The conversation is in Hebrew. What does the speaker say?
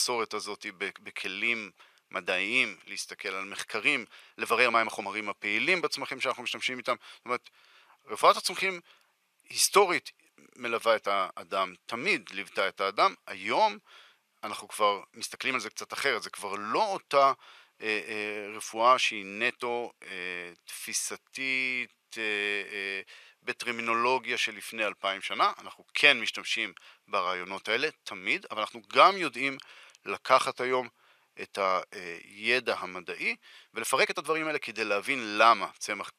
הזאת ב- בכלים מדעיים, להסתכל על מחקרים, לברר מהם החומרים הפעילים בצמחים שאנחנו משתמשים איתם. זאת אומרת, רפואת הצמחים היסטורית מלווה את האדם, תמיד ליוותה את האדם. היום אנחנו כבר מסתכלים על זה קצת אחרת, זה כבר לא אותה אה, אה, רפואה שהיא נטו, אה, תפיסתית, אה, אה, בטרמינולוגיה של לפני אלפיים שנה, אנחנו כן משתמשים ברעיונות האלה, תמיד, אבל אנחנו גם יודעים לקחת היום את הידע המדעי ולפרק את הדברים האלה כדי להבין למה צמח